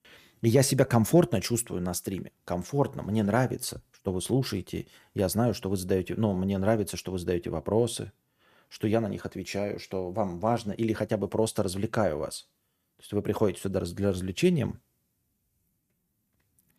И я себя комфортно чувствую на стриме. Комфортно. Мне нравится, что вы слушаете. Я знаю, что вы задаете... Ну, мне нравится, что вы задаете вопросы. Что я на них отвечаю. Что вам важно. Или хотя бы просто развлекаю вас. То есть вы приходите сюда для развлечения.